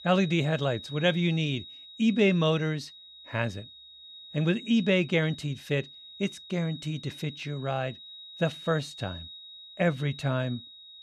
LED headlights, whatever you need, eBay Motors has it. And with eBay Guaranteed Fit, it's guaranteed to fit your ride the first time, every time,